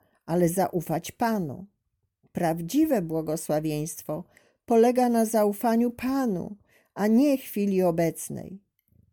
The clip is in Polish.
ale zaufać Panu. Prawdziwe błogosławieństwo polega na zaufaniu Panu, a nie chwili obecnej.